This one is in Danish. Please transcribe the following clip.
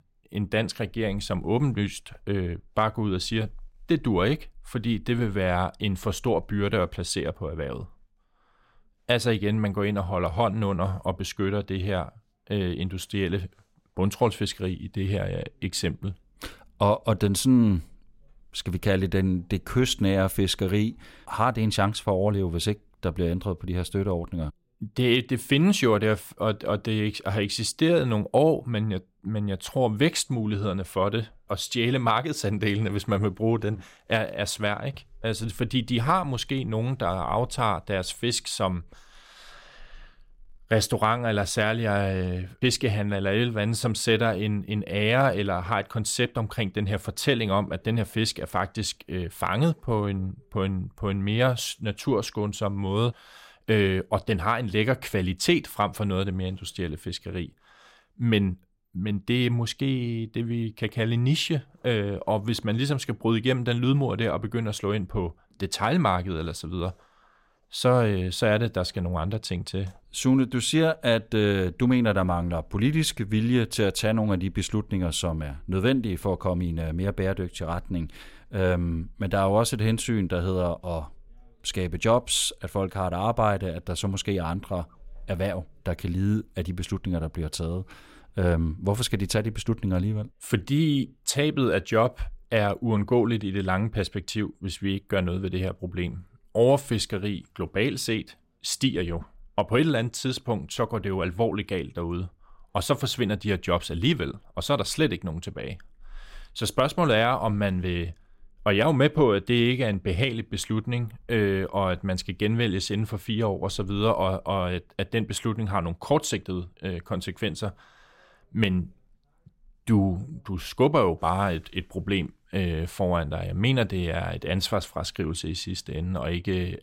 en dansk regering, som åbenlyst øh, bare går ud og siger, det dur ikke, fordi det vil være en for stor byrde at placere på erhvervet. Altså igen, man går ind og holder hånden under og beskytter det her øh, industrielle i det her ja, eksempel. Og, og den sådan, skal vi kalde det, det kystnære fiskeri, har det en chance for at overleve, hvis ikke der bliver ændret på de her støtteordninger? Det, det findes jo, og det har eksisteret nogle år, men jeg, men jeg tror, vækstmulighederne for det, at stjæle markedsandelene, hvis man vil bruge den, er, er svært, altså, fordi de har måske nogen, der aftager deres fisk som... Restaurant eller særlig fiskehandel øh, eller et andet, som sætter en, en ære eller har et koncept omkring den her fortælling om, at den her fisk er faktisk øh, fanget på en, på en, på en mere naturskånsom måde, øh, og den har en lækker kvalitet frem for noget af det mere industrielle fiskeri. Men, men det er måske det, vi kan kalde en niche, øh, og hvis man ligesom skal bryde igennem den lydmur der og begynde at slå ind på detaljmarkedet eller så videre, så, øh, så er det, der skal nogle andre ting til. Sune, du siger, at øh, du mener, der mangler politisk vilje til at tage nogle af de beslutninger, som er nødvendige for at komme i en øh, mere bæredygtig retning. Øhm, men der er jo også et hensyn, der hedder at skabe jobs, at folk har et arbejde, at der så måske er andre erhverv, der kan lide af de beslutninger, der bliver taget. Øhm, hvorfor skal de tage de beslutninger alligevel? Fordi tabet af job er uundgåeligt i det lange perspektiv, hvis vi ikke gør noget ved det her problem. Overfiskeri globalt set stiger jo. Og på et eller andet tidspunkt så går det jo alvorligt galt derude. Og så forsvinder de her jobs alligevel, og så er der slet ikke nogen tilbage. Så spørgsmålet er, om man vil. Og jeg er jo med på, at det ikke er en behagelig beslutning, øh, og at man skal genvælges inden for fire år osv., og, så videre, og, og at, at den beslutning har nogle kortsigtede øh, konsekvenser. Men du, du skubber jo bare et, et problem foran dig. Jeg mener, det er et ansvarsfraskrivelse i sidste ende, og ikke